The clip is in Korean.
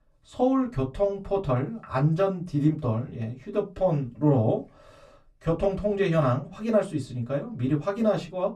서울교통포털 안전 디딤돌 예 휴대폰으로 교통통제 현황 확인할 수 있으니까요. 미리 확인하시고